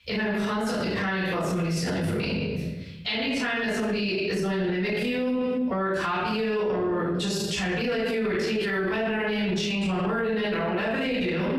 if i'm constantly panicked about somebody stealing from me anytime that somebody is going to mimic you or copy you or just try to be like you or take your webinar name and change one word in it or whatever they do